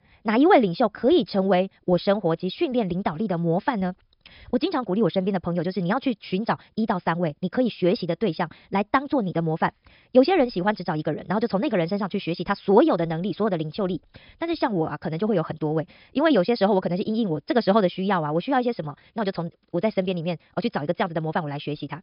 ，哪一位领袖可以成为我生活及训练领导力的模范呢？我经常鼓励我身边的朋友，就是你要去寻找一到三位你可以学习的对象来当做你的模范。有些人喜欢只找一个人，然后就从那个人身上去学习他所有的能力、所有的领袖力。但是像我啊，可能就会有很多位，因为有些时候我可能是因应我这个时候的需要啊，我需要一些什么，那我就从。我在身边里面哦，去找一个这样子的模范，我来学习他